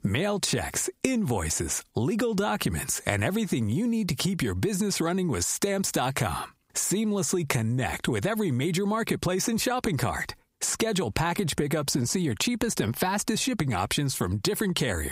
Mail checks, invoices, legal documents, and everything you need to keep your business running with Stamps.com seamlessly connect with every major marketplace and shopping cart. Schedule package pickups and see your cheapest and fastest shipping options from different